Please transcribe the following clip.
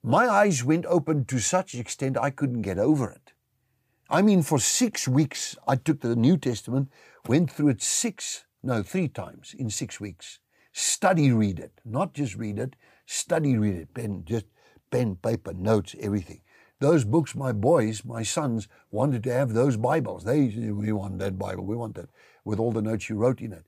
my eyes went open to such extent i couldn't get over it i mean for six weeks i took the new testament went through it six no three times in six weeks study read it not just read it study read it pen just pen paper notes everything those books my boys my sons wanted to have those bibles they we want that bible we want that with all the notes you wrote in it